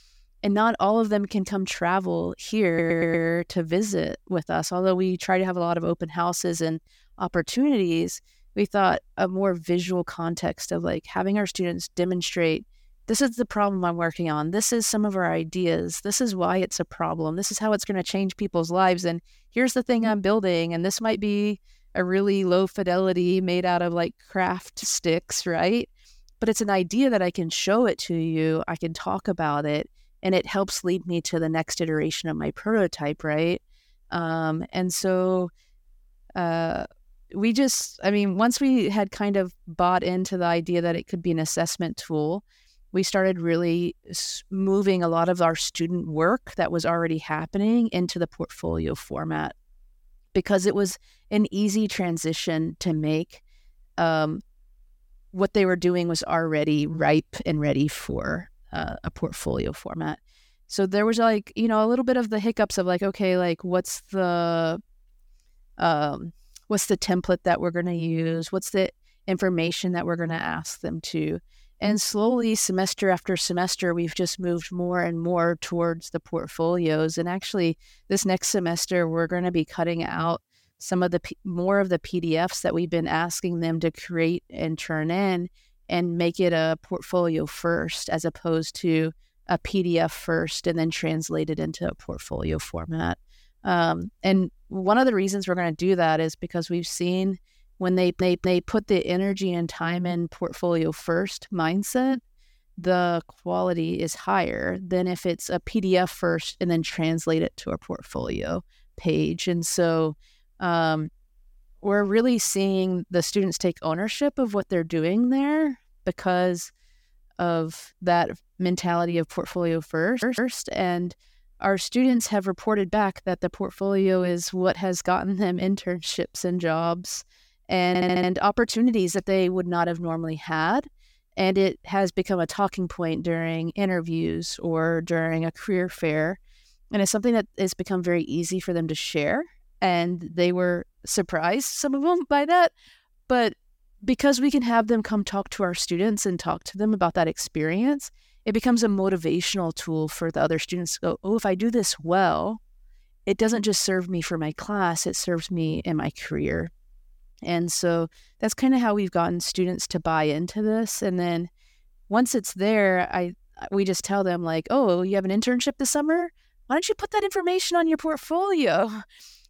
and not all of them can come travel here to visit with us. Although we try to have a lot of open houses and opportunities, we thought a more visual context of like having our students demonstrate this is the problem I'm working on. This is some of our ideas. This is why it's a problem. This is how it's going to change people's lives. And here's the thing I'm building. And this might be a really low fidelity made out of like craft sticks, right? But it's an idea that I can show it to you, I can talk about it. And it helps lead me to the next iteration of my prototype, right? Um, and so uh, we just, I mean, once we had kind of bought into the idea that it could be an assessment tool, we started really moving a lot of our student work that was already happening into the portfolio format because it was an easy transition to make. Um, what they were doing was already ripe and ready for. Uh, a portfolio format, so there was like you know a little bit of the hiccups of like okay like what's the um, what's the template that we're gonna use? What's the information that we're gonna ask them to? And slowly, semester after semester, we've just moved more and more towards the portfolios. And actually, this next semester, we're gonna be cutting out some of the more of the PDFs that we've been asking them to create and turn in. And make it a portfolio first as opposed to a PDF first and then translate it into a portfolio format. Um, and one of the reasons we're going to do that is because we've seen when they put the energy and time in portfolio first mindset, the quality is higher than if it's a PDF first and then translate it to a portfolio page. And so um, we're really seeing the students take ownership of what they're doing there. Because of that mentality of portfolio first. And our students have reported back that the portfolio is what has gotten them internships and jobs and opportunities that they would not have normally had. And it has become a talking point during interviews or during a career fair. And it's something that has become very easy for them to share. And they were surprised, some of them, by that. But because we can have them come talk to our students and talk to them about that experience it becomes a motivational tool for the other students to go oh if i do this well it doesn't just serve me for my class it serves me in my career and so that's kind of how we've gotten students to buy into this and then once it's there I, we just tell them like oh you have an internship this summer why don't you put that information on your portfolio